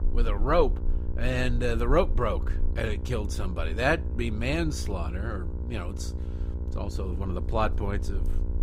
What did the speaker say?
with a rope, and uh, the rope broke, and it killed somebody. That'd be manslaughter, or you know, it's it's also one of the plot points of